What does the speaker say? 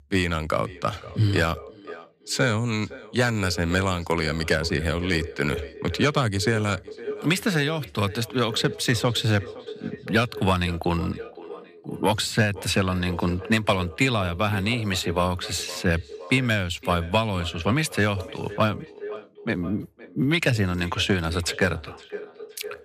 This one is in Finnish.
viinan kautta. Mm. Ja se on jännä se melankolia, mikä siihen on liittynyt. Mutta jotakin siellä Mistä se johtuu? Onko se siis, onko se, se jatkuva, niin kun, onko se, että siellä on niin, kun, niin paljon tilaa ja vähän ihmisiä, vai onko se, se pimeys vai valoisuus, vai mistä se johtuu? Vai, mikä siinä on niin syynä, että se kertoo?